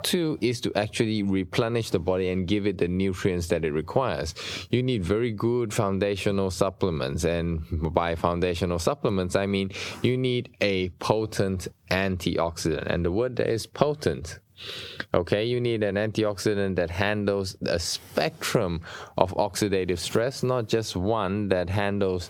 two is to actually replenish the body and give it the nutrients that it requires. You need very good foundational supplements, and by foundational supplements, I mean you need a potent antioxidant. And the word there is potent. Okay, you need an antioxidant that handles a spectrum. Of oxidative stress, not just one that handles